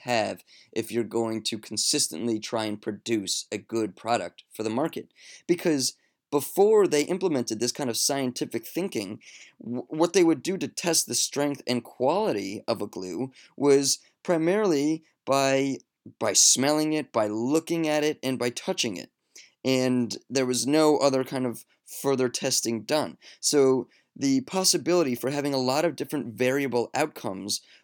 have if you're going to consistently try and produce a good product for the market. Because before they implemented this kind of scientific thinking, w- what they would do to test the strength and quality of a glue was primarily by by smelling it, by looking at it, and by touching it. And there was no other kind of further testing done. So, the possibility for having a lot of different variable outcomes